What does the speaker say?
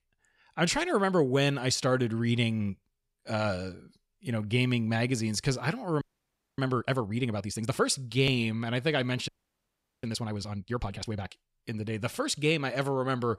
I'm trying to remember when I started reading uh you know, gaming magazines, because I don't remember ever reading about these things. The first game, and I think I mentioned this when I was on your podcast way back in the day the first game i ever remember